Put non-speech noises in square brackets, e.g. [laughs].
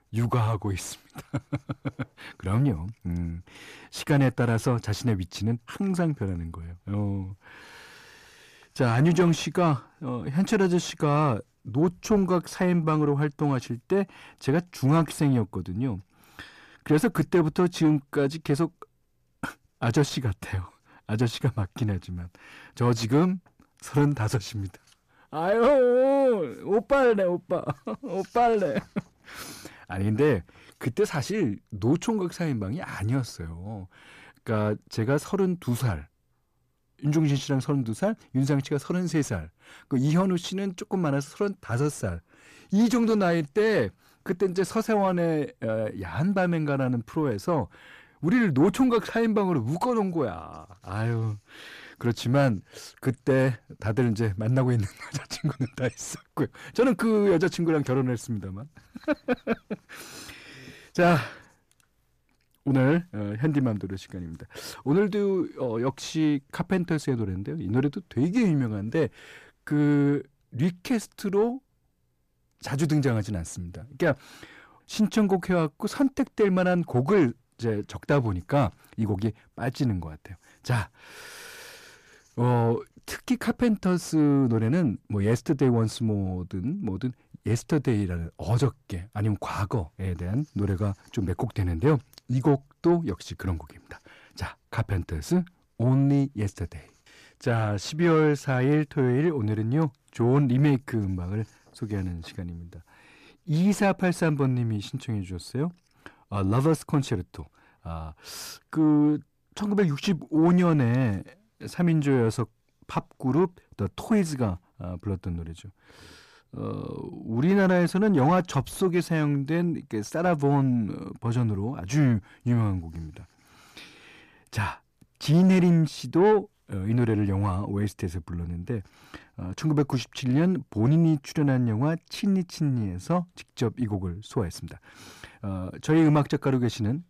육아하고 있습니다. [laughs] 그럼요. 음, 시간에 따라서 자신의 위치는 항상 변하는 거예요. 어. 자, 안유정 씨가, 어, 현철 아저씨가 노총각 사인방으로 활동하실 때 제가 중학생이었거든요. 그래서 그때부터 지금까지 계속 [laughs] 아저씨 같아요. 아저씨가 맞긴 하지만 저 지금 서른 다섯입니다. 아유 오빠래 오빠 오빠래. 아닌데 그때 사실 노총각 사인방이 아니었어요. 그러니까 제가 서른 두살 윤종신 씨랑 서른 두살 윤상치가 서른 세 살, 그 이현우 씨는 조금 많아서 서른 다섯 살이 정도 나이 때 그때 이제 서세원의 야한밤행가라는 프로에서. 우리를 노총각 사인방으로 묶어 놓은 거야. 아유, 그렇지만 그때 다들 이제 만나고 있는 여자친구는 다 있었고요. 저는 그 여자친구랑 결혼했습니다만. [laughs] 자, 오늘 현디맘도래 어, 시간입니다. 오늘도 어, 역시 카펜터스의 노래인데요. 이 노래도 되게 유명한데 그 리퀘스트로 자주 등장하진 않습니다. 그러니까 신청곡 해왔고 선택될 만한 곡을 이제 적다 보니까 이 곡이 빠지는 것 같아요. 자, 어, 특히 카펜터스 노래는 뭐 yesterday once more든 뭐든 yesterday라는 어저께 아니면 과거에 대한 노래가 좀몇곡 되는데요. 이 곡도 역시 그런 곡입니다. 자, 카펜터스 only yesterday. 자, 12월 4일 토요일 오늘은요 좋은 리메이크 음악을 소개하는 시간입니다. 2483번님이 신청해 주셨어요. 《Love Us Concerto》, 아, 그 1965년에 3인조 여성 팝그룹 The Toy's가 아, 불렀던 노래죠. 어, 우리나라에서는 영화《접속》에 사용된 이렇게 사라 보온 버전으로 아주 유, 유명한 곡입니다. 자, 진혜림 씨도 이 노래를 영화《웨스트》에서 불렀는데, 아, 1997년 본인이 출연한 영화《친니친니》에서 Chi 직접 이곡을 소화했습니다. 어, 저희 음악 작가로 계시는